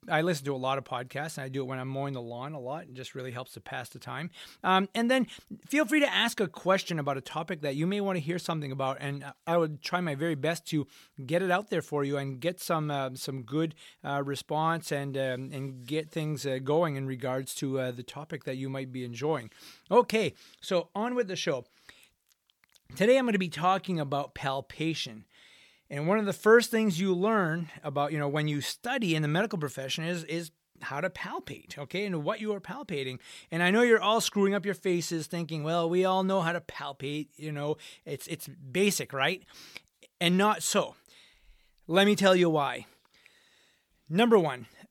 i listen to a lot of podcasts and i do it when i'm mowing the lawn a lot and just really helps to pass the time um, and then feel free to ask a question about a topic that you may want to hear something about and i would try my very best to get it out there for you and get some uh, some good uh, response and um, and get things uh, going in regards to uh, the topic that you might be enjoying okay so on with the show Today I'm going to be talking about palpation. And one of the first things you learn about, you know, when you study in the medical profession is, is how to palpate, okay? And what you are palpating. And I know you're all screwing up your faces thinking, well, we all know how to palpate, you know, it's it's basic, right? And not so. Let me tell you why. Number one.